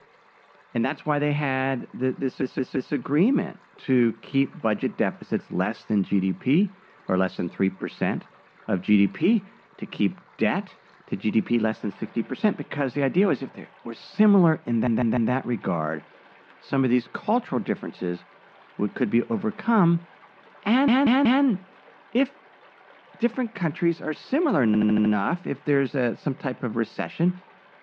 and that's why they had the, this agreement to keep budget deficits less than GDP or less than 3% of GDP to keep debt to GDP less than 60%, because the idea was if they were similar in that regard, some of these cultural differences would, could be overcome. And if different countries are similar enough, if there's a, some type of recession,